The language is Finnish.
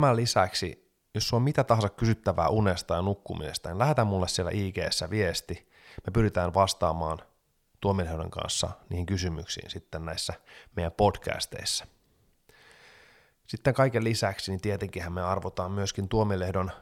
lisäksi, jos on mitä tahansa kysyttävää unesta ja nukkumisesta, niin lähetä mulle siellä IG-sä viesti, me pyritään vastaamaan tuomilehdon kanssa niihin kysymyksiin sitten näissä meidän podcasteissa. Sitten kaiken lisäksi, niin tietenkinhän me arvotaan myöskin tuomilehdon